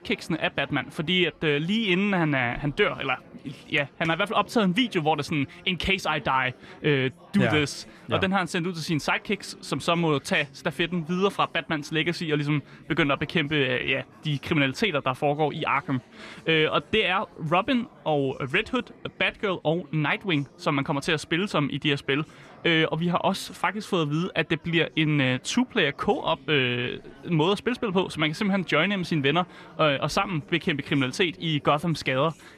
af Batman. Fordi at øh, lige inden han, er, han dør, eller ja, han har i hvert fald optaget en video, hvor der sådan en case I die. Øh, do ja. this. Ja. Og den har han sendt ud til sine sidekicks, som så må tage stafetten videre fra Batmans legacy og ligesom begynde at bekæmpe ja, de kriminaliteter, der foregår i Arkham. Øh, og det er Robin og Red Hood, Batgirl og Nightwing, som man kommer til at spille som i de her spil. Øh, og vi har også faktisk fået at vide, at det bliver en uh, two-player co-op uh, en måde at spille, spille på, så man kan simpelthen join med sine venner øh, og sammen bekæmpe kriminalitet i Gotham Skader.